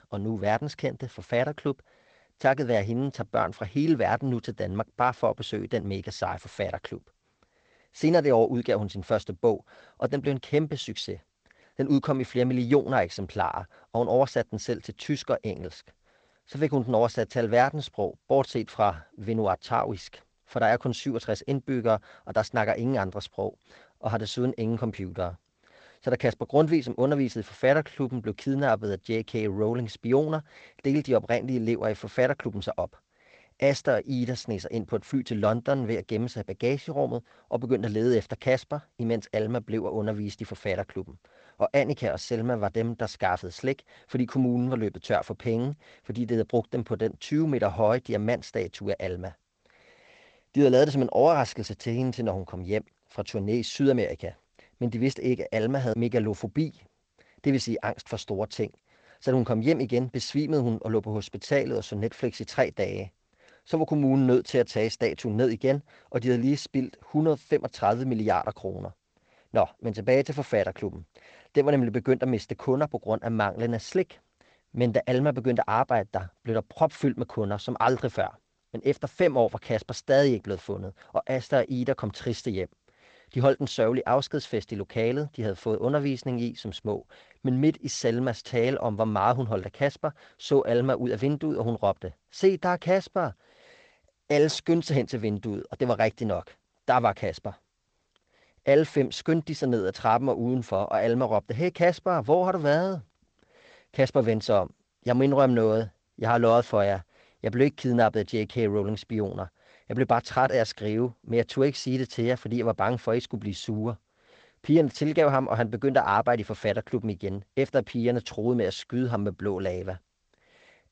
og nu verdenskendte forfatterklub. Takket være hende tager børn fra hele verden nu til Danmark bare for at besøge den mega seje forfatterklub. Senere det år udgav hun sin første bog, og den blev en kæmpe succes. Den udkom i flere millioner eksemplarer, og hun oversatte den selv til tysk og engelsk. Så fik hun den oversat til verdenssprog bortset fra venuartavisk. For der er kun 67 indbyggere, og der snakker ingen andre sprog, og har desuden ingen computere. Så da Kasper Grundvig, som undervisede i forfatterklubben, blev kidnappet af J.K. Rowling's spioner, delte de oprindelige elever i forfatterklubben sig op. Aster og Ida sned sig ind på et fly til London ved at gemme sig i bagagerummet og begyndte at lede efter Kasper, imens Alma blev at i forfatterklubben. Og Annika og Selma var dem, der skaffede slik, fordi kommunen var løbet tør for penge, fordi det havde brugt dem på den 20 meter høje diamantstatue af Alma. De havde lavet det som en overraskelse til hende, til når hun kom hjem fra turné i Sydamerika. Men de vidste ikke, at Alma havde megalofobi, det vil sige angst for store ting. Så da hun kom hjem igen, besvimede hun og lå på hospitalet og så Netflix i tre dage så var kommunen nødt til at tage statuen ned igen, og de havde lige spildt 135 milliarder kroner. Nå, men tilbage til forfatterklubben. Den var nemlig begyndt at miste kunder på grund af manglen af slik. Men da Alma begyndte at arbejde der, blev der propfyldt med kunder som aldrig før. Men efter fem år var Kasper stadig ikke blevet fundet, og Asta og Ida kom triste hjem. De holdt en sørgelig afskedsfest i lokalet, de havde fået undervisning i som små. Men midt i Salmas tale om, hvor meget hun holdt af Kasper, så Alma ud af vinduet og hun råbte: "Se, der er Kasper!" Alle skyndte sig hen til vinduet, og det var rigtigt nok. Der var Kasper. Alle fem skyndte sig ned ad trappen og udenfor, og Alma råbte: "Hey Kasper, hvor har du været?" Kasper vendte sig om. "Jeg må indrømme noget. Jeg har løjet for jer." Jeg blev ikke kidnappet af J.K. Rowling spioner. Jeg blev bare træt af at skrive, men jeg tog ikke sige det til jer, fordi jeg var bange for, at I skulle blive sure. Pigerne tilgav ham, og han begyndte at arbejde i forfatterklubben igen, efter at pigerne troede med at skyde ham med blå lava.